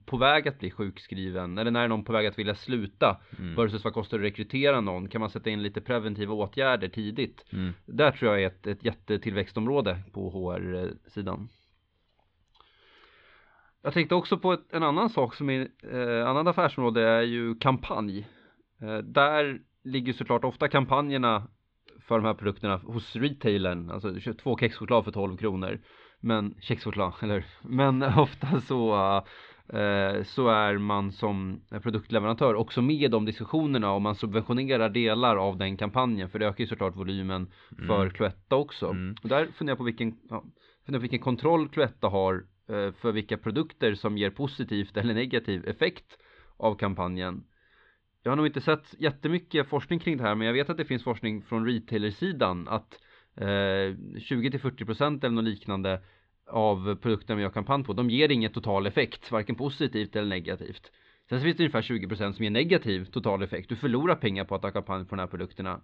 på väg att bli sjukskriven? Eller när är någon på väg att vilja sluta? Mm. Versus vad kostar det att rekrytera någon? Kan man sätta in lite preventiva åtgärder tidigt? Mm. Där tror jag är ett, ett jättetillväxtområde på HR-sidan. Jag tänkte också på en annan sak. Som är en eh, annan affärsområde. Är ju kampanj. Eh, där ligger såklart ofta kampanjerna för de här produkterna hos retailen. Alltså du köper två för 12 kronor. Men eller, Men ofta så, uh, uh, så är man som produktleverantör också med i de diskussionerna och man subventionerar delar av den kampanjen. För det ökar ju såklart volymen för Cloetta mm. också. Mm. Och där funderar jag på vilken, ja, på vilken kontroll Cloetta har uh, för vilka produkter som ger positivt eller negativ effekt av kampanjen. Jag har nog inte sett jättemycket forskning kring det här men jag vet att det finns forskning från retailersidan att eh, 20-40% eller något liknande av produkterna vi gör kampanj på de ger inget total effekt, varken positivt eller negativt. Sen så finns det ungefär 20% som ger negativ total effekt. Du förlorar pengar på att ta kampanj på de här produkterna.